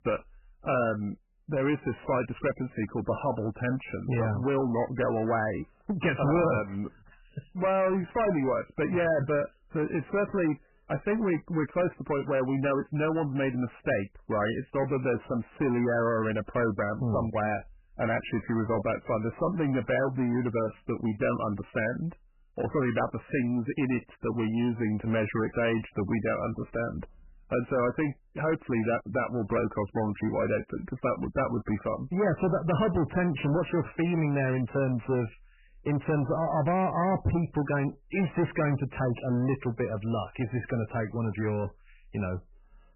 but um, there is this slight discrepancy called the Hubble tension yeah. that will not go away. It gets um, worse. Well, it's slightly worse, but yeah, but. It's certainly. I think we we're close to the point where we know it's no one's made a mistake, right? It's not that there's some silly error in a program mm. somewhere. And actually, if you resolve that, it's fine. There's something about the universe that we don't understand, or something about the things in it that we're using to measure its age that we don't understand. And so, I think hopefully that, that will blow cosmology wide open because that would that would be fun. Yeah. So that the Hubble tension. What's your feeling there in terms of? In terms of our, our people going, is this going to take a little bit of luck? Is this going to take one of your, you know,